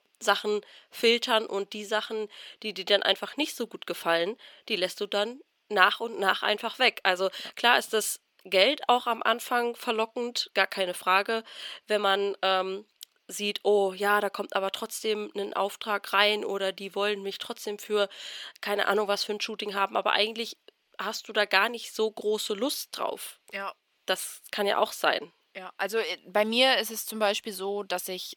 Sachen filtern und die Sachen, die dir dann einfach nicht so gut gefallen, die lässt du dann nach und nach einfach weg. Also klar ist das Geld auch am Anfang verlockend, gar keine Frage, wenn man. Ähm, sieht oh ja da kommt aber trotzdem einen Auftrag rein oder die wollen mich trotzdem für keine Ahnung was für ein Shooting haben aber eigentlich hast du da gar nicht so große Lust drauf ja das kann ja auch sein ja also bei mir ist es zum Beispiel so dass ich